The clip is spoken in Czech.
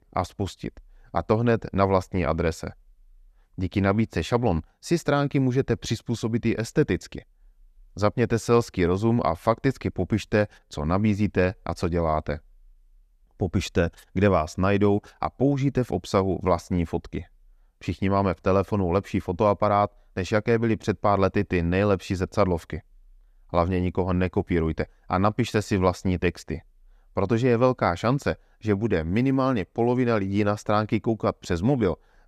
a spustit, a to hned na vlastní adrese. Díky nabídce šablon si stránky můžete přizpůsobit i esteticky. Zapněte selský rozum a fakticky popište, co nabízíte a co děláte. Popište, kde vás najdou a použijte v obsahu vlastní fotky. Všichni máme v telefonu lepší fotoaparát, než jaké byly před pár lety ty nejlepší zrcadlovky. Hlavně nikoho nekopírujte a napište si vlastní texty. Protože je velká šance, že bude minimálně polovina lidí na stránky koukat přes mobil,